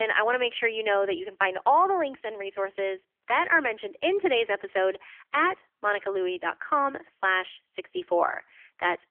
I want to make sure you know that you can find all the links and resources. That are mentioned in today's episode at monicalouie.com slash 64. That's